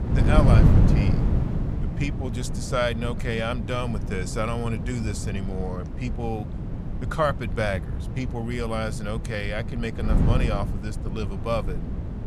the ally fatigue, the people just deciding, okay, I'm done with this. I don't want to do this anymore. People, the carpetbaggers, people realizing, okay, I can make enough money off of this to live above it.